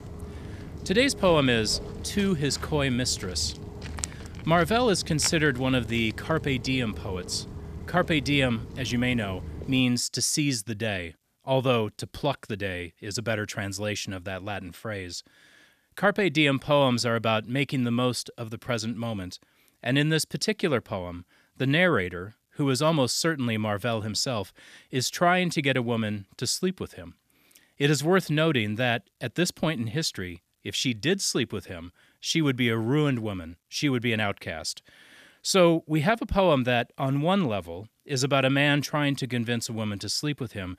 Today's poem is To His Coy Mistress. Marvell is considered one of the Carpe Diem poets. Carpe Diem, as you may know, means to seize the day, although to pluck the day is a better translation of that Latin phrase. Carpe Diem poems are about making the most of the present moment, and in this particular poem, the narrator, who is almost certainly Marvell himself, is trying to get a woman to sleep with him. It is worth noting that, at this point in history, if she did sleep with him, she would be a ruined woman. She would be an outcast. So we have a poem that, on one level, is about a man trying to convince a woman to sleep with him,